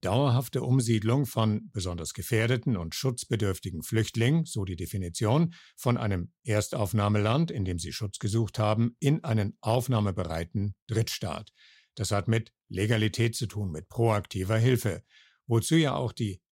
dauerhafte Umsiedlung von besonders gefährdeten und schutzbedürftigen Flüchtlingen, so die Definition, von einem Erstaufnahmeland, in dem sie Schutz gesucht haben, in einen aufnahmebereiten Drittstaat. Das hat mit Legalität zu tun, mit proaktiver Hilfe, wozu ja auch die